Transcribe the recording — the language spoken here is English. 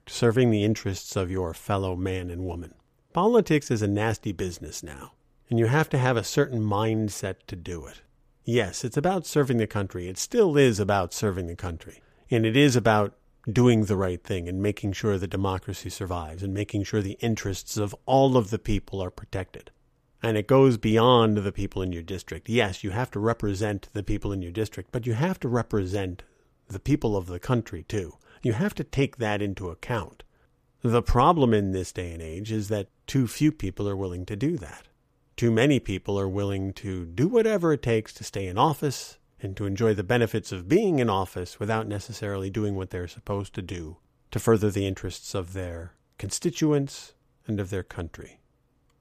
serving the interests of your fellow man and woman. Politics is a nasty business now, and you have to have a certain mindset to do it. Yes, it's about serving the country. It still is about serving the country. And it is about doing the right thing and making sure the democracy survives and making sure the interests of all of the people are protected. And it goes beyond the people in your district. Yes, you have to represent the people in your district, but you have to represent the people of the country, too. You have to take that into account. The problem in this day and age is that too few people are willing to do that. Too many people are willing to do whatever it takes to stay in office and to enjoy the benefits of being in office without necessarily doing what they're supposed to do to further the interests of their constituents and of their country.